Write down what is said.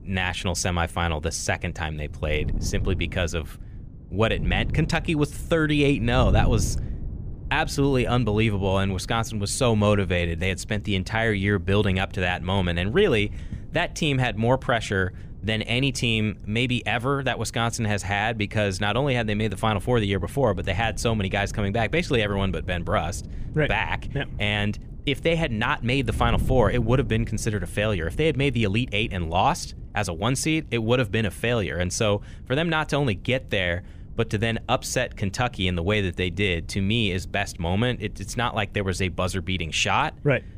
national semifinal the second time they played, simply because of what it meant. Kentucky was 38 0. That was absolutely unbelievable. And Wisconsin was so motivated. They had spent the entire year building up to that moment. And really, that team had more pressure than any team, maybe ever, that Wisconsin has had because not only had they made the final four the year before, but they had so many guys coming back basically, everyone but Ben Brust right. back. Yeah. And. If they had not made the final four, it would have been considered a failure. If they had made the Elite Eight and lost as a one seed, it would have been a failure. And so for them not to only get there, but to then upset Kentucky in the way that they did, to me is best moment. It, it's not like there was a buzzer beating shot, Right.